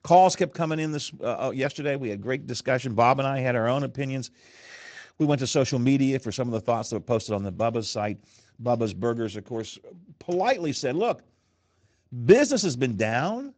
Calls kept coming in this uh, yesterday. We had great discussion. Bob and I had our own opinions. We went to social media for some of the thoughts that were posted on the Bubba's site. Bubba's Burgers, of course, politely said, "Look, business has been down.